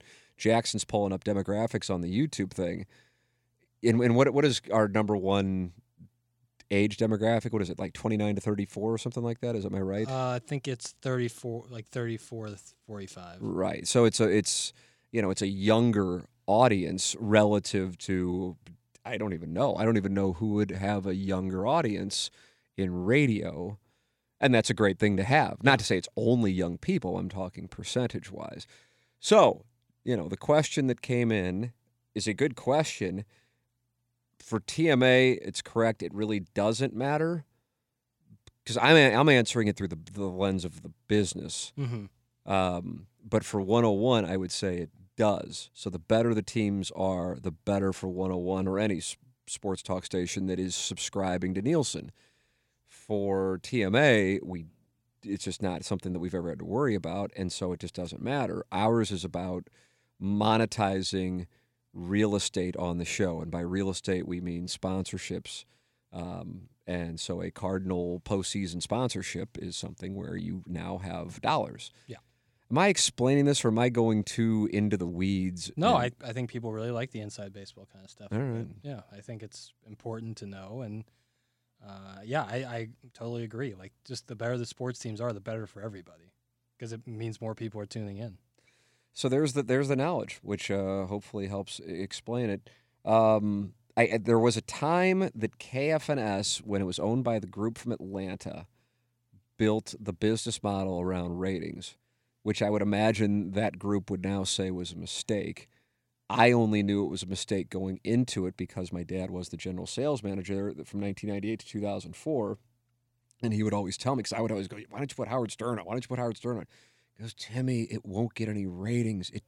jackson's pulling up demographics on the youtube thing and, and what what is our number one age demographic what is it like 29 to 34 or something like that is that my right uh, i think it's 34 like 34 to 45 right so it's a it's, you know it's a younger audience relative to i don't even know i don't even know who would have a younger audience in radio and that's a great thing to have not to say it's only young people i'm talking percentage wise so you know the question that came in is a good question for TMA, it's correct. It really doesn't matter because I'm I'm answering it through the, the lens of the business. Mm-hmm. Um, but for 101, I would say it does. So the better the teams are, the better for 101 or any sports talk station that is subscribing to Nielsen. For TMA, we it's just not something that we've ever had to worry about, and so it just doesn't matter. Ours is about monetizing. Real estate on the show, and by real estate we mean sponsorships, um, and so a cardinal postseason sponsorship is something where you now have dollars yeah. am I explaining this or am I going too into the weeds? No, and- I, I think people really like the inside baseball kind of stuff All right. yeah, I think it's important to know, and uh, yeah, I, I totally agree. like just the better the sports teams are, the better for everybody because it means more people are tuning in so there's the, there's the knowledge which uh, hopefully helps explain it um, I, there was a time that kfns when it was owned by the group from atlanta built the business model around ratings which i would imagine that group would now say was a mistake i only knew it was a mistake going into it because my dad was the general sales manager from 1998 to 2004 and he would always tell me because i would always go why don't you put howard stern on why don't you put howard stern on he goes, timmy it won't get any ratings it